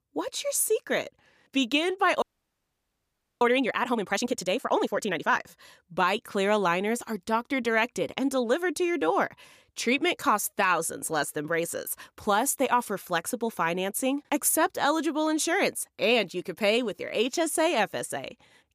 "What's your secret?" Begin by ordering your at-home impression kit today for only 14.95. Bite Clear Aligners are doctor directed and delivered to your door. Treatment costs thousands less than braces. Plus, they offer flexible financing, accept eligible insurance, and you can pay with your HSA FSA.